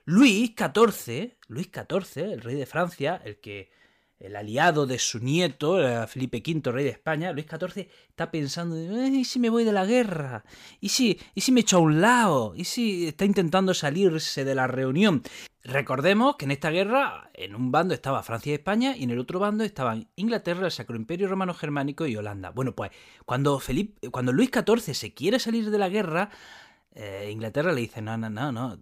Luis XIV, Luis XIV, el rey de Francia, el que el aliado de su nieto, Felipe V, rey de España, Luis XIV, está pensando, de, ¿y si me voy de la guerra? ¿Y si, y si me he echo a un lado? ¿Y si está intentando salirse de la reunión? Recordemos que en esta guerra, en un bando estaba Francia y España, y en el otro bando estaban Inglaterra, el Sacro Imperio Romano-Germánico y Holanda. Bueno, pues, cuando, Felipe, cuando Luis XIV se quiere salir de la guerra... Eh, Inglaterra le dice: No, no, no, no, o